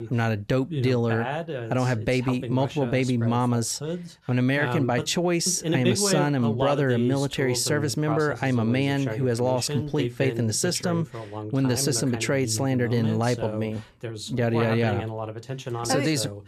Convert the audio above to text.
I'm not a dope dealer. I don't have baby multiple baby mamas. I'm an American by choice. I am a son and brother, a military service member. I'm a man who has lost complete faith in the system when the system betrayed, slandered, and libeled me. Yada, yada, yada. So these,